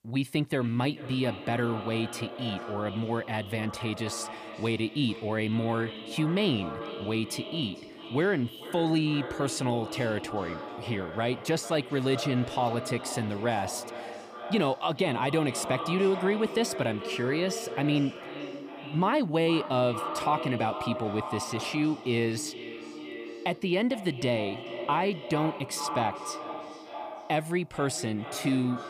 we think there might be a better way to eat or a more advantageous way to eat or a more humane way to eat. We're in fully personal territory here, right? Just like religion, politics, and the rest. You know, again, I don't expect you to agree with this, but I'm curious. I mean, my way of talking about people with this issue is at the end of the day, I don't expect. Every person to